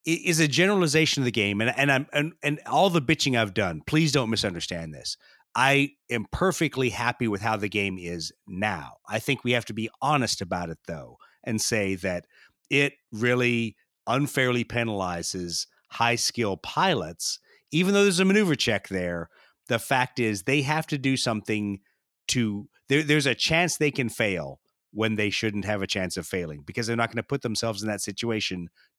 is a generalization of the game and and, I'm, and and all the bitching I've done, please don't misunderstand this. I am perfectly happy with how the game is now. I think we have to be honest about it though, and say that it really unfairly penalizes high skill pilots, even though there's a maneuver check there, the fact is they have to do something to there, there's a chance they can fail when they shouldn't have a chance of failing because they're not going to put themselves in that situation